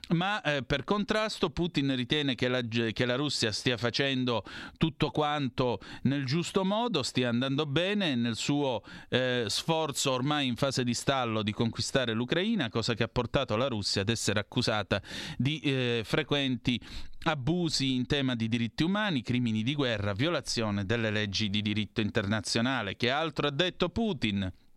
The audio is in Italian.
Ma eh, per contrasto Putin ritiene che la, che la Russia stia facendo tutto quanto nel giusto modo, stia andando bene nel suo eh, sforzo ormai in fase di stallo di conquistare l'Ucraina, cosa che ha portato la Russia ad essere accusata di eh, frequenti abusi in tema di diritti umani, crimini di guerra, violazione delle leggi di diritto internazionale. Che altro ha detto Putin?